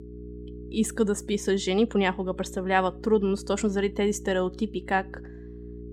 иска да спи с жени, понякога представлява трудност, точно заради тези стереотипи, как,